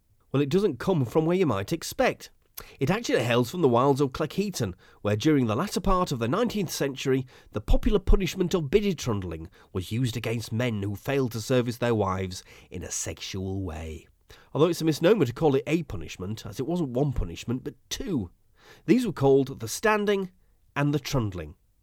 Well, it doesn't come from where you might expect. It actually hails from the wilds of Cleckheaton, where during the latter part of the nineteenth century the popular punishment of biddy trundling was used against men who failed to service their wives in a sexual way. Although it's a misnomer to call it a punishment, as it wasn't one punishment but two. These were called the standing and the trundling.